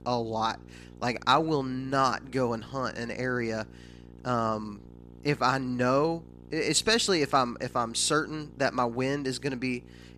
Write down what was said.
a lot. Like, I will not go and hunt an area, um, if I know, especially if I'm, if I'm certain that my wind is going to be.